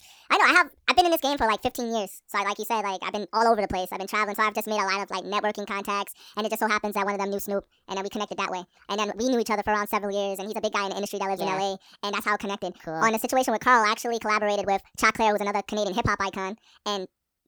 I know I have I've been in this game for, like, 15 years. So, I, like you said, like, I've been all over the place. I've been traveling. So, I've just made a lot of, like, networking contacts. And it just so happens that one of them knew Snoop. And then we connected that way. And then we knew each other for around several years. And he's a big guy in the industry that lives yeah. in L.A. And that's how it connected. Cool. On the situation where Carl actually collaborated with Choc Claire, who's another Canadian hip-hop icon. And...